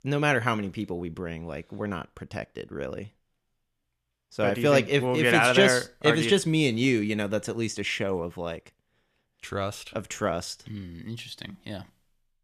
no matter how many people we bring like we're not protected really so i feel like we'll if, if it's just there, or if it's you... just me and you you know that's at least a show of like trust of trust mm, interesting yeah